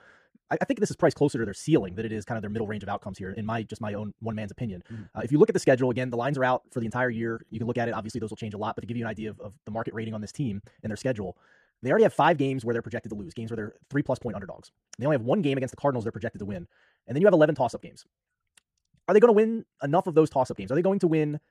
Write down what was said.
i think this is priced closer to their ceiling than it is kind of their middle range of outcomes here in my just my own one man's opinion mm-hmm. uh, if you look at the schedule again the lines are out for the entire year you can look at it obviously those will change a lot but to give you an idea of, of the market rating on this team and their schedule they already have five games where they're projected to lose games where they're three plus point underdogs they only have one game against the cardinals they're projected to win and then you have 11 toss up games are they going to win enough of those toss-up games? Are they going to win